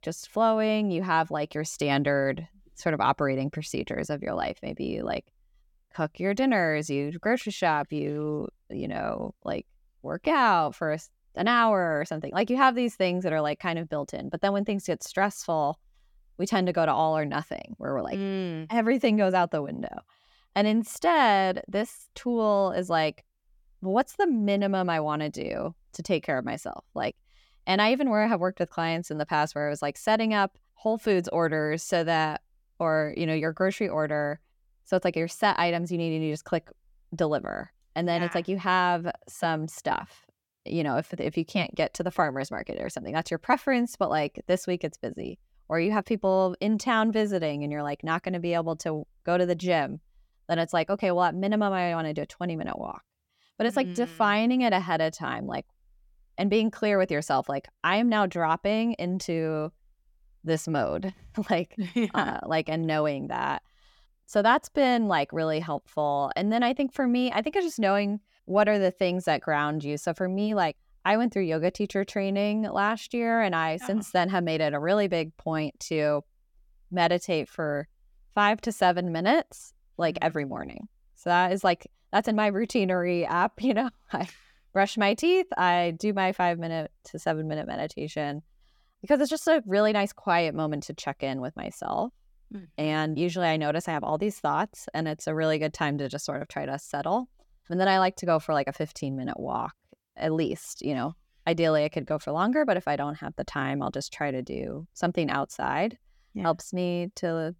just flowing, you have like your standard sort of operating procedures of your life. Maybe you like cook your dinners, you grocery shop, you, you know, like work out for a, an hour or something. Like you have these things that are like kind of built in. But then when things get stressful, we tend to go to all or nothing where we're like, mm. everything goes out the window. And instead, this tool is like, well, what's the minimum I wanna do? To take care of myself, like, and I even where I have worked with clients in the past where I was like setting up Whole Foods orders so that, or you know, your grocery order, so it's like your set items you need and you just click deliver, and then yeah. it's like you have some stuff, you know, if if you can't get to the farmers market or something that's your preference, but like this week it's busy, or you have people in town visiting and you're like not going to be able to go to the gym, then it's like okay, well at minimum I want to do a twenty minute walk, but it's like mm-hmm. defining it ahead of time, like and being clear with yourself like i am now dropping into this mode like yeah. uh, like and knowing that so that's been like really helpful and then i think for me i think it's just knowing what are the things that ground you so for me like i went through yoga teacher training last year and i oh. since then have made it a really big point to meditate for five to seven minutes like every morning so that is like that's in my routinery app you know Brush my teeth. I do my five minute to seven minute meditation because it's just a really nice quiet moment to check in with myself. Mm-hmm. And usually I notice I have all these thoughts and it's a really good time to just sort of try to settle. And then I like to go for like a 15 minute walk at least. You know, ideally I could go for longer, but if I don't have the time, I'll just try to do something outside. Yeah. Helps me to